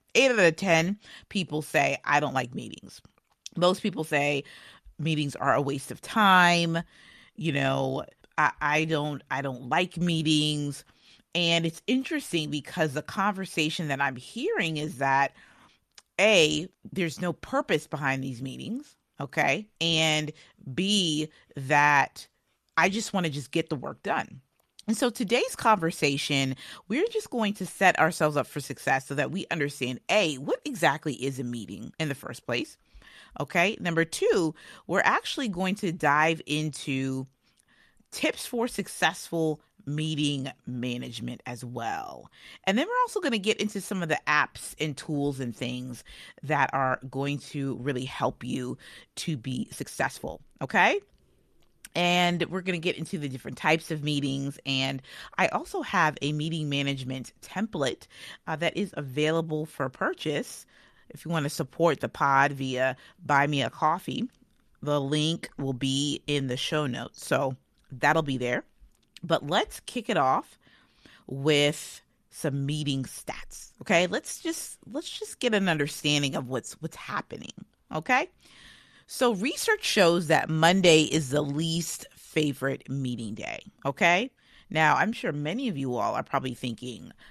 Eight out of the 10 people say, I don't like meetings. Most people say meetings are a waste of time. You know, I, I don't, I don't like meetings. And it's interesting because the conversation that I'm hearing is that, A, there's no purpose behind these meetings. Okay. And B, that I just want to just get the work done. And so today's conversation, we're just going to set ourselves up for success so that we understand A, what exactly is a meeting in the first place? Okay. Number two, we're actually going to dive into tips for successful meeting management as well. And then we're also going to get into some of the apps and tools and things that are going to really help you to be successful. Okay and we're going to get into the different types of meetings and i also have a meeting management template uh, that is available for purchase if you want to support the pod via buy me a coffee the link will be in the show notes so that'll be there but let's kick it off with some meeting stats okay let's just let's just get an understanding of what's what's happening okay so, research shows that Monday is the least favorite meeting day. Okay. Now, I'm sure many of you all are probably thinking,